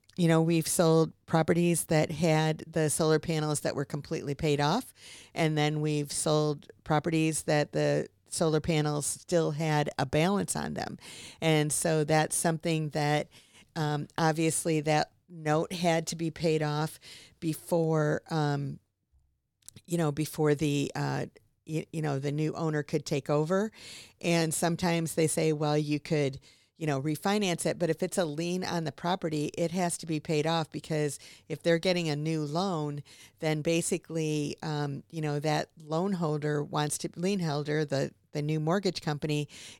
you know, we've sold properties that had the solar panels that were completely paid off, and then we've sold properties that the solar panels still had a balance on them. And so, that's something that um, obviously that note had to be paid off before, um, you know, before the, uh, you, you know, the new owner could take over. And sometimes they say, well, you could, you know, refinance it, but if it's a lien on the property, it has to be paid off because if they're getting a new loan, then basically, um, you know, that loan holder wants to, lien holder, the, the new mortgage company